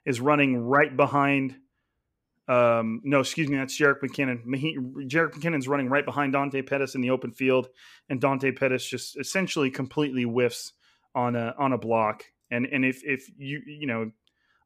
is running right behind. Um, no, excuse me. That's Jarek McKinnon. Mahe- Jared McKinnon's running right behind Dante Pettis in the open field, and Dante Pettis just essentially completely whiffs on a on a block. And and if if you you know,